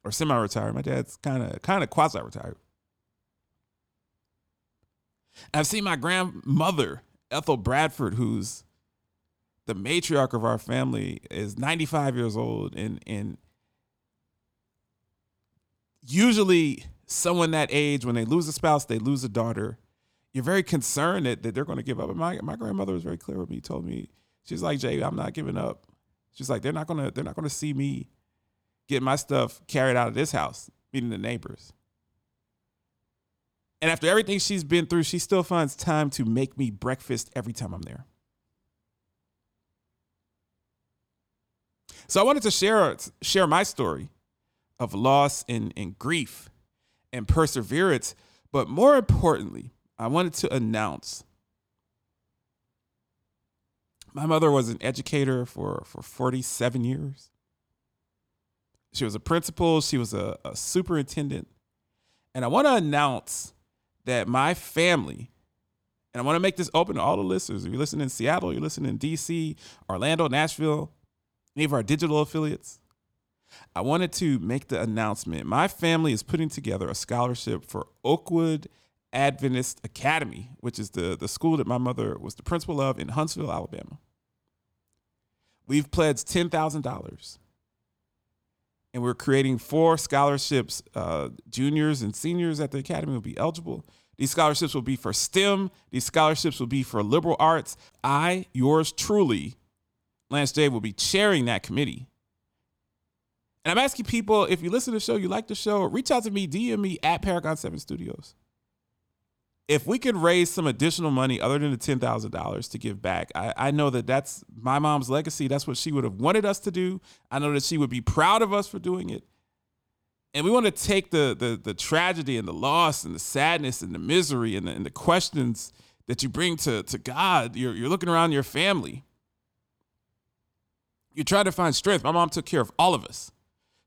or semi-retired. My dad's kinda kinda quasi-retired. I've seen my grandmother, Ethel Bradford, who's the matriarch of our family, is 95 years old and, and usually someone that age, when they lose a spouse, they lose a daughter. You're very concerned that, that they're gonna give up. And my my grandmother was very clear with me, told me. She's like, Jay, I'm not giving up. She's like, they're not, gonna, they're not gonna see me get my stuff carried out of this house, meeting the neighbors. And after everything she's been through, she still finds time to make me breakfast every time I'm there. So I wanted to share, share my story of loss and, and grief and perseverance. But more importantly, I wanted to announce. My mother was an educator for, for 47 years. She was a principal, she was a, a superintendent. And I wanna announce that my family, and I wanna make this open to all the listeners. If you're listening in Seattle, you're listening in DC, Orlando, Nashville, any of our digital affiliates, I wanted to make the announcement. My family is putting together a scholarship for Oakwood Adventist Academy, which is the, the school that my mother was the principal of in Huntsville, Alabama. We've pledged $10,000 and we're creating four scholarships. Uh, juniors and seniors at the academy will be eligible. These scholarships will be for STEM, these scholarships will be for liberal arts. I, yours truly, Lance J, will be chairing that committee. And I'm asking people if you listen to the show, you like the show, reach out to me, DM me at Paragon 7 Studios. If we could raise some additional money other than the 10,000 dollars to give back, I, I know that that's my mom's legacy, that's what she would have wanted us to do. I know that she would be proud of us for doing it. And we want to take the, the, the tragedy and the loss and the sadness and the misery and the, and the questions that you bring to, to God. You're, you're looking around your family. You try to find strength. My mom took care of all of us.